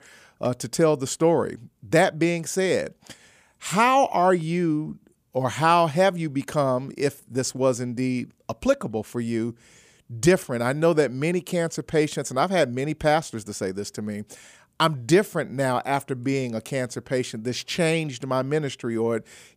Uh, to tell the story that being said how are you or how have you become if this was indeed applicable for you different i know that many cancer patients and i've had many pastors to say this to me i'm different now after being a cancer patient this changed my ministry or it,